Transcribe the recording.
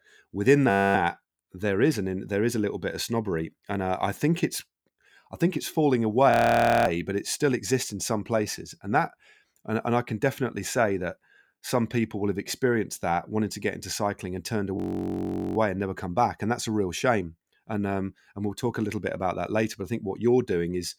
within that, there is an in, there is a little bit of snobbery, and uh, I think it's I think it's falling away, but it still exists in some places. And that and, and I can definitely say that some people will have experienced that, wanted to get into cycling and turned away and never come back, and that's a real shame. And um, and we'll talk a little bit about that later. But I think what you're doing is